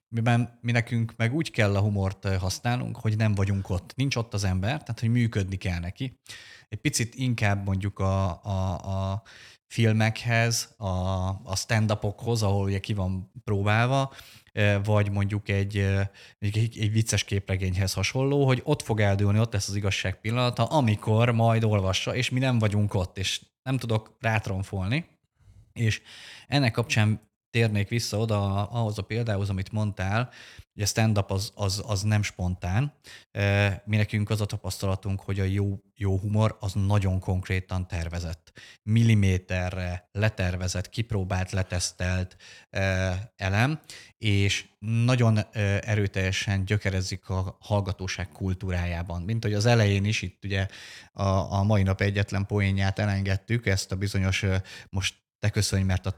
miben mi nekünk meg úgy kell a humort használnunk, hogy nem vagyunk ott, nincs ott az ember, tehát hogy működni kell neki. Egy picit inkább mondjuk a, a, a filmekhez, a, a stand upokhoz ahol ugye ki van próbálva, vagy mondjuk egy, egy, vicces képregényhez hasonló, hogy ott fog eldőlni, ott lesz az igazság pillanata, amikor majd olvassa, és mi nem vagyunk ott, és nem tudok rátronfolni és ennek kapcsán térnék vissza oda ahhoz a példához amit mondtál Ugye stand-up az, az, az nem spontán, mi nekünk az a tapasztalatunk, hogy a jó, jó humor az nagyon konkrétan tervezett, milliméterre letervezett, kipróbált, letesztelt elem, és nagyon erőteljesen gyökerezik a hallgatóság kultúrájában. Mint hogy az elején is itt ugye a, a mai nap egyetlen poénját elengedtük, ezt a bizonyos most te mert a